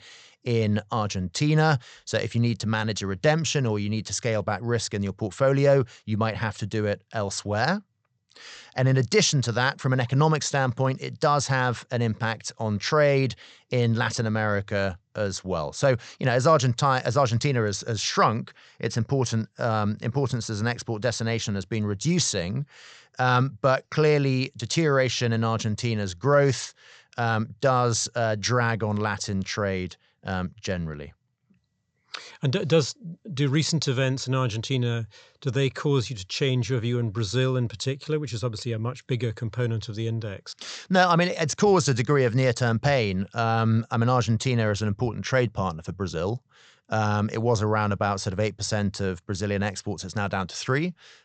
in Argentina. So if you need to manage a redemption or you need to scale back risk in your portfolio, you might have to do it elsewhere. And in addition to that, from an economic standpoint, it does have an impact on trade in Latin America as well. So, you know, as, Argenti- as Argentina has, has shrunk, its important, um, importance as an export destination has been reducing. Um, but clearly, deterioration in Argentina's growth um, does uh, drag on Latin trade um, generally. And does do recent events in Argentina do they cause you to change your view in Brazil in particular, which is obviously a much bigger component of the index? No, I mean it's caused a degree of near-term pain. Um, I mean Argentina is an important trade partner for Brazil. Um, it was around about sort of eight percent of Brazilian exports. It's now down to three.